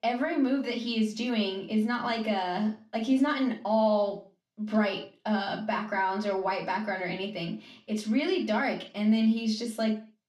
every move that he is doing is not like a like he's not in all bright uh backgrounds or white background or anything. It's really dark, and then he's just like